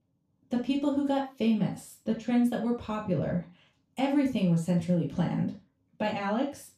The people who got famous, the trends that were popular, everything was centrally planned by Alex